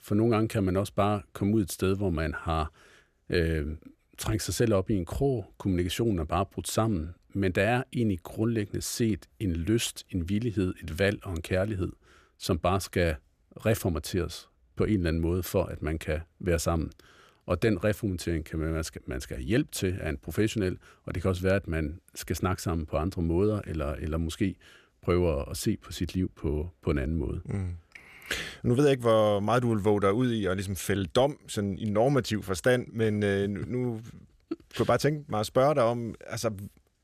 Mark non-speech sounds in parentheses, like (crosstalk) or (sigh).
For nogle gange kan man også bare komme ud et sted, hvor man har øh, trængt sig selv op i en krog, kommunikationen er bare brudt sammen. Men der er egentlig grundlæggende set en lyst, en villighed, et valg og en kærlighed, som bare skal reformateres på en eller anden måde, for at man kan være sammen. Og den reformatering kan være, man, at man skal, man skal have hjælp til af en professionel, og det kan også være, at man skal snakke sammen på andre måder, eller, eller måske prøve at se på sit liv på, på en anden måde. Mm. Nu ved jeg ikke, hvor meget du vil våge dig ud i at ligesom fælde dom sådan i normativ forstand, men øh, nu, nu (laughs) kunne jeg bare tænke mig at spørge dig om, altså,